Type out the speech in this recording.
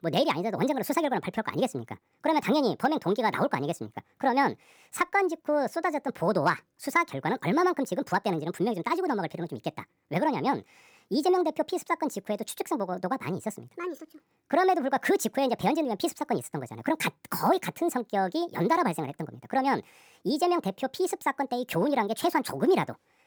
뭐 내일이 아니더라도 언젠가는 수사 결과는 발표할 거 아니겠습니까? 그러면 당연히 범행 동기가 나올 거 아니겠습니까? 그러면 사건 직후 쏟아졌던 보도와 수사 결과는 얼마만큼 지금 부합되는지는 분명히 좀 따지고 넘어갈 필요는 좀 있겠다. 왜 그러냐면 이재명 대표 피습 사건 직후에도 추측성 보도가 많이 있었습니다. 많이 있었죠. 그럼에도 불구하고 그 직후에 이제 배현진 의원 피습 사건이 있었던 거잖아요. 그럼 가, 거의 같은 성격이 연달아 발생을 했던 겁니다. 그러면 이재명 대표 피습 사건 때의 교훈이라는게 최소한 조금이라도